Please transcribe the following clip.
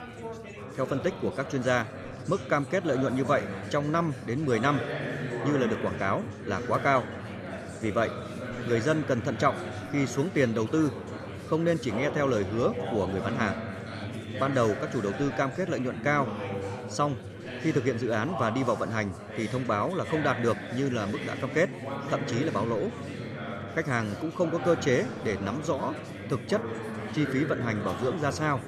Theo phân tích của các chuyên gia, mức cam kết lợi nhuận như vậy trong 5 đến 10 năm như là được quảng cáo là quá cao. Vì vậy, người dân cần thận trọng khi xuống tiền đầu tư, không nên chỉ nghe theo lời hứa của người bán hàng. Ban đầu các chủ đầu tư cam kết lợi nhuận cao, xong khi thực hiện dự án và đi vào vận hành thì thông báo là không đạt được như là mức đã cam kết thậm chí là báo lỗ khách hàng cũng không có cơ chế để nắm rõ thực chất chi phí vận hành bảo dưỡng ra sao